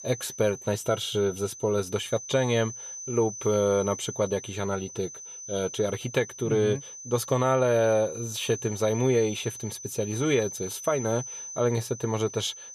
ekspert najstarszy w zespole z doświadczeniem lub e, na przykład jakiś analityk e, czy architekt, który mm-hmm. doskonale się tym zajmuje i się w tym specjalizuje, co jest fajne, ale niestety może też